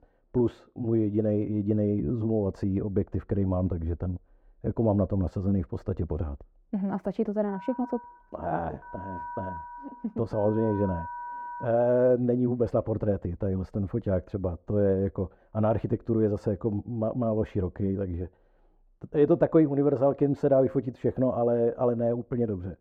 plus můj jediný zoomovací objektiv, který mám, takže ten jako mám na tom nasazený v podstatě pořád. A stačí to tedy na všechno, co? Ne, ne, ne. to samozřejmě, že ne. E, není vůbec na portréty, tady ten foťák třeba, to je jako, a na architekturu je zase jako má, málo široký, takže je to takový univerzál, kterým se dá vyfotit všechno, ale, ale ne úplně dobře.